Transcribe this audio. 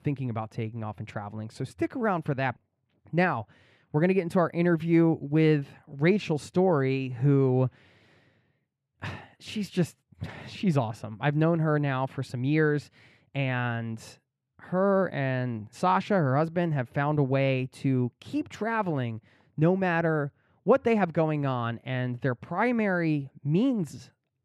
thinking about taking off and traveling. So stick around for that. Now, we're going to get into our interview with Rachel Story, who she's just, she's awesome. I've known her now for some years and her and sasha her husband have found a way to keep traveling no matter what they have going on and their primary means